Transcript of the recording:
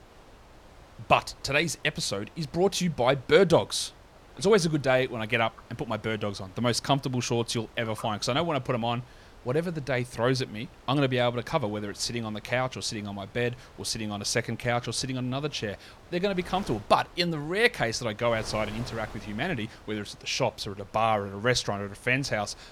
but today's episode is brought to you by bird dogs it's always a good day when i get up and put my bird dogs on the most comfortable shorts you'll ever find because i know when i put them on Whatever the day throws at me, I'm gonna be able to cover, whether it's sitting on the couch or sitting on my bed or sitting on a second couch or sitting on another chair. They're gonna be comfortable. But in the rare case that I go outside and interact with humanity, whether it's at the shops or at a bar or at a restaurant or at a friend's house,